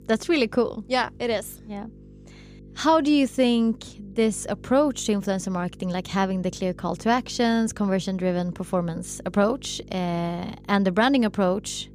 that's really cool yeah it is yeah how do you think this approach to influencer marketing like having the clear call to actions conversion driven performance approach uh, and the branding approach